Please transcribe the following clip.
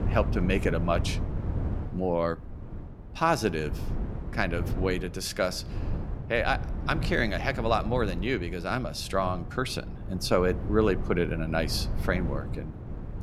helped to make it a much more positive kind of way to discuss, hey, I, I'm carrying a heck of a lot more than you because I'm a strong person. And so it really put it in a nice framework. And